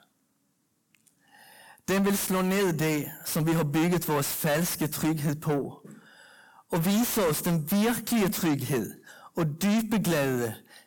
Den vil slå ned det, som vi har bygget vores falske tryghed på og viser os den virkelige tryghed og dybe glæde